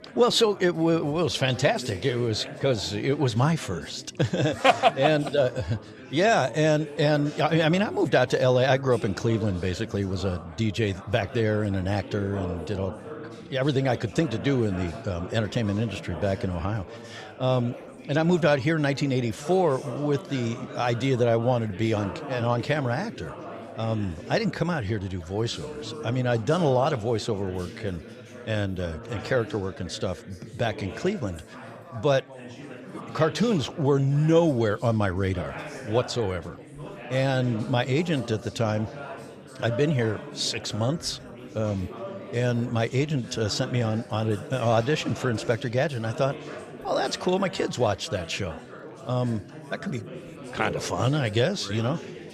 well, so it w- was fantastic. It was because it was my first, and uh, yeah, and and I mean, I moved out to LA. I grew up in Cleveland. Basically, was a DJ back there and an actor, and did all everything I could think to do in the um, entertainment industry back in Ohio. Um, and I moved out here in 1984 with the idea that I wanted to be on an on-camera actor. Um, I didn't come out here to do voiceovers. I mean, I'd done a lot of voiceover work and. And, uh, and character work and stuff back in cleveland but cartoons were nowhere on my radar whatsoever and my agent at the time i'd been here six months um, and my agent uh, sent me on an on audition for inspector gadget and i thought oh that's cool my kids watch that show um, that could be kind of fun i guess right. you know